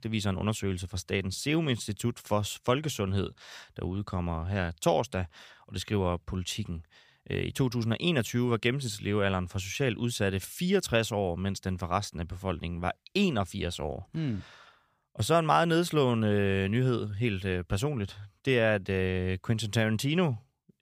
det viser en undersøgelse fra Statens Serum Institut for Folkesundhed, der udkommer her torsdag, og det skriver politikken. I 2021 var gennemsnitslevealderen for socialt udsatte 64 år, mens den for resten af befolkningen var 81 år. Mm. Og så en meget nedslående øh, nyhed, helt øh, personligt. Det er, at øh, Quentin Tarantino, øh,